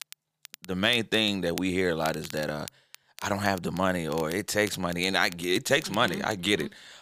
uh, main thing that we hear a lot is that uh, I don't have the money, or it takes money, and I get, it takes money. I get it.